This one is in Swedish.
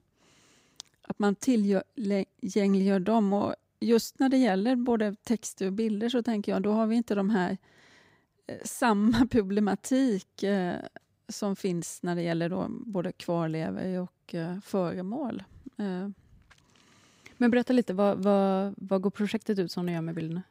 att man tillgängliggör dem. Och Just när det gäller både texter och bilder så tänker jag då har vi inte de här eh, samma problematik eh, som finns när det gäller då både kvarlevor och eh, föremål. Eh. Men berätta lite. Vad, vad, vad går projektet ut som? Ni gör med bilderna?